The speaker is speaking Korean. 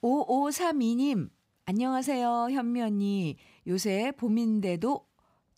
5532님, 안녕하세요. 현미 언니. 요새 봄인데도